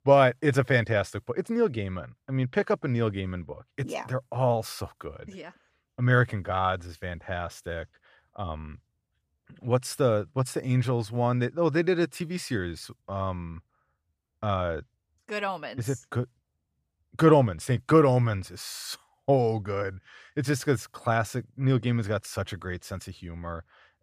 but it's a fantastic book. It's Neil Gaiman. I mean, pick up a Neil Gaiman book. It's yeah. they're all so good. Yeah. American Gods is fantastic. Um what's the what's the Angels one? They oh they did a TV series. Um uh Good Omens. Is it good? Good omens. Say good omens is so Oh good. It's just because classic Neil Gaiman's got such a great sense of humor.